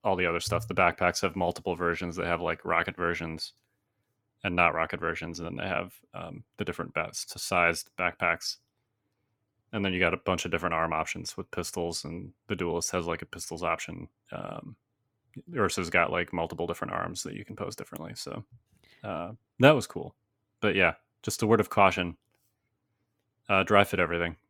all the other stuff. The backpacks have multiple versions. They have like rocket versions and not rocket versions. And then they have um, the different bets to sized backpacks. And then you got a bunch of different arm options with pistols. And the duelist has like a pistols option. Um, Ursa's got like multiple different arms that you can pose differently. So uh, that was cool. But yeah, just a word of caution. Uh, dry fit everything